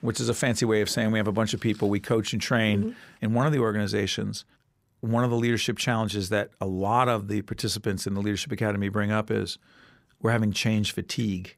which is a fancy way of saying we have a bunch of people, we coach and train mm-hmm. in one of the organizations. One of the leadership challenges that a lot of the participants in the leadership academy bring up is we're having change fatigue,